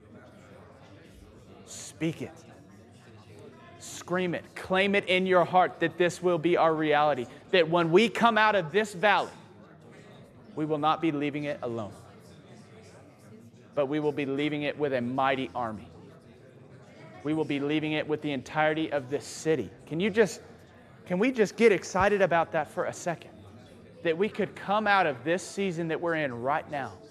Speak it. Scream it. Claim it in your heart that this will be our reality, that when we come out of this valley, we will not be leaving it alone, but we will be leaving it with a mighty army. We will be leaving it with the entirety of this city. Can, you just, can we just get excited about that for a second? That we could come out of this season that we're in right now